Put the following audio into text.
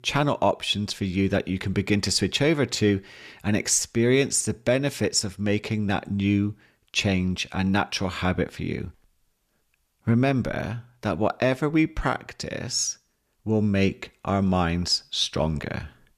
channel options for you that you can begin to switch over to and experience the benefits of making that new change a natural habit for you. Remember that whatever we practice will make our minds stronger,